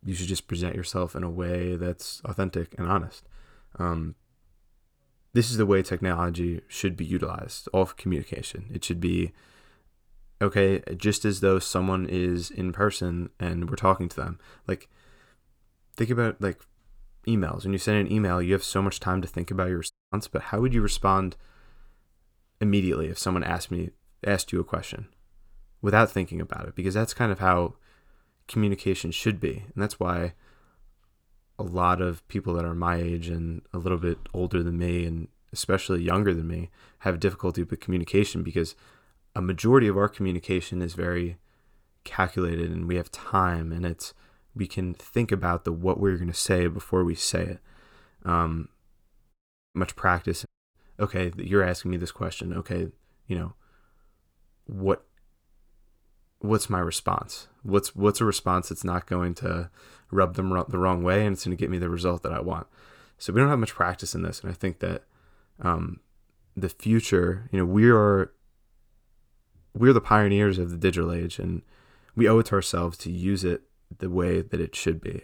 you should just present yourself in a way that's authentic and honest. Um, this is the way technology should be utilized. off communication it should be okay, just as though someone is in person and we're talking to them. Like, think about like emails. When you send an email, you have so much time to think about your response. But how would you respond immediately if someone asked me asked you a question without thinking about it? Because that's kind of how. Communication should be, and that's why a lot of people that are my age and a little bit older than me, and especially younger than me, have difficulty with communication because a majority of our communication is very calculated, and we have time, and it's we can think about the what we're going to say before we say it. Um, get much practice Okay, you're asking me this question. Okay, you know what what's my response what's what's a response that's not going to rub them the wrong way and it's going to get me the result that I want so we don't have much practice in this and I think that um the future you know we are we' are the pioneers of the digital age and we owe it to ourselves to use it the way that it should be